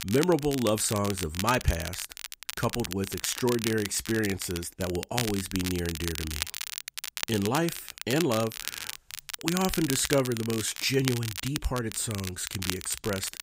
memorable love songs of my past, coupled with extraordinary experiences that will always be near and dear to me. In life and love, we often discover the most genuine, deep hearted songs can be expressed